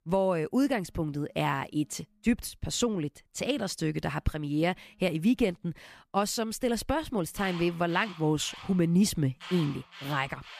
hvor udgangspunktet er et dybt personligt teaterstykke, der har premiere her i weekenden, og som stiller spørgsmålstegn ved, hvor langt vores humanisme egentlig rækker.